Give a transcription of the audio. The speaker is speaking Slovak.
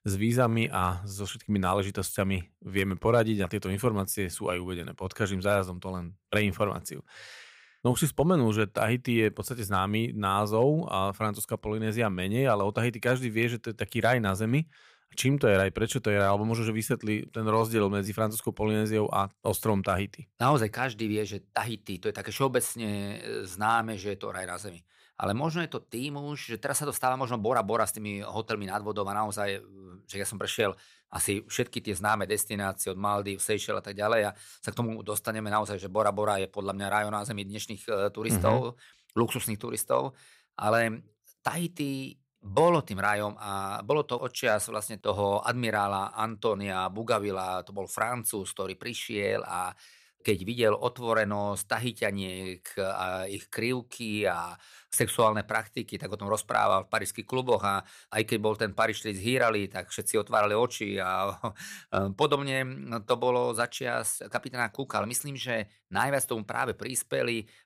s vízami a so všetkými náležitosťami vieme poradiť a tieto informácie sú aj uvedené pod každým zájazdom, to len pre informáciu. No už si spomenul, že Tahiti je v podstate známy názov a francúzska Polynézia menej, ale o Tahiti každý vie, že to je taký raj na zemi. Čím to je raj, prečo to je raj, alebo môžu, že vysvetli ten rozdiel medzi francúzskou Polynéziou a ostrom Tahiti. Naozaj každý vie, že Tahiti to je také všeobecne známe, že je to raj na zemi. Ale možno je to tým už, že teraz sa dostáva možno Bora Bora s tými hotelmi nad vodou a naozaj, že ja som prešiel asi všetky tie známe destinácie od Maldy, Seychelles a tak ďalej a sa k tomu dostaneme naozaj, že Bora Bora je podľa mňa raj na zemi dnešných turistov, uh-huh. luxusných turistov. Ale Tahiti... Bolo tým rajom a bolo to od vlastne toho admirála Antonia Bugavila, to bol Francúz, ktorý prišiel a keď videl otvorenosť, a ich krivky a sexuálne praktiky, tak o tom rozprával v parížských kluboch a aj keď bol ten parížlic zhýrali, tak všetci otvárali oči a podobne to bolo začias kapitána Kukal. Myslím, že najviac tomu práve prispeli